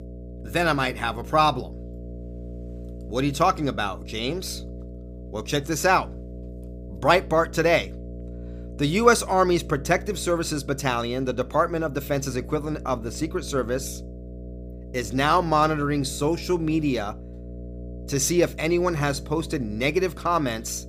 then I might have a problem. What are you talking about, James? Well, check this out. Breitbart today. The US Army's Protective Services Battalion, the Department of Defense's equivalent of the Secret Service, is now monitoring social media to see if anyone has posted negative comments